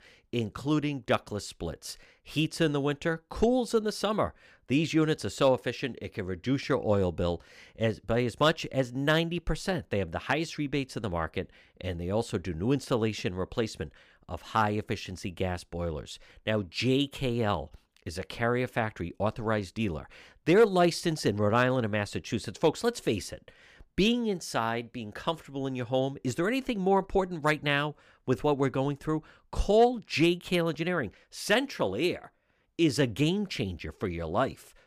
including ductless splits. Heats in the winter, cools in the summer. These units are so efficient it can reduce your oil bill as, by as much as 90%. They have the highest rebates in the market, and they also do new installation and replacement of high efficiency gas boilers. Now, JKL. Is a carrier factory authorized dealer. They're licensed in Rhode Island and Massachusetts. Folks, let's face it being inside, being comfortable in your home, is there anything more important right now with what we're going through? Call JKL Engineering. Central Air is a game changer for your life.